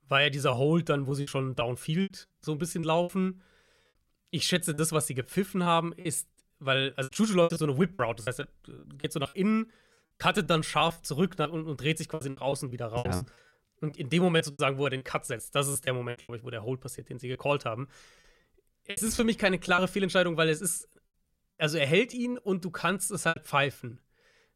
war ja dieser Hold dann, wo sie schon downfield so ein bisschen laufen. Ich schätze, das, was sie gepfiffen haben, ist, weil, also, Juju läuft ja so eine Whip-Route. Das heißt, er geht so nach innen, cuttet dann scharf zurück und, und dreht sich quasi nach außen wieder raus. Ja. Und in dem Moment sozusagen, wo er den Cut setzt, das ist der Moment, glaube ich, wo der Hold passiert, den sie gecallt haben. Es ist für mich keine klare Fehlentscheidung, weil es ist, also er hält ihn und du kannst es halt pfeifen.